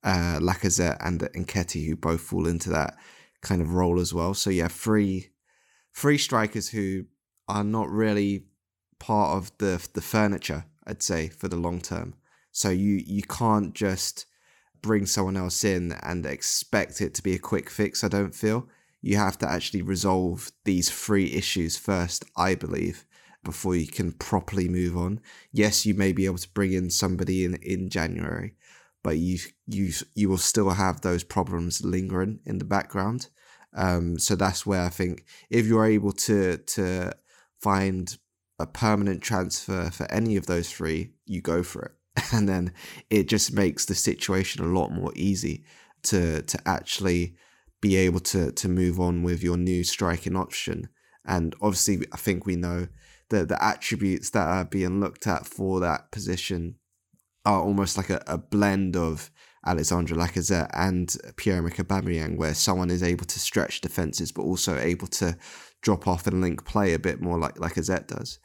uh, Lacazette and Inketi who both fall into that kind of role as well. So you have three free strikers who are not really part of the the furniture I'd say for the long term so you, you can't just bring someone else in and expect it to be a quick fix I don't feel you have to actually resolve these free issues first I believe before you can properly move on yes you may be able to bring in somebody in, in January but you you you will still have those problems lingering in the background um, so that's where I think if you're able to to find a permanent transfer for any of those three you go for it and then it just makes the situation a lot more easy to to actually be able to to move on with your new striking option and obviously I think we know that the attributes that are being looked at for that position are almost like a, a blend of Alexandra Lacazette and pierre emerick Aubameyang, where someone is able to stretch defenses, but also able to drop off and link play a bit more like Lacazette like does.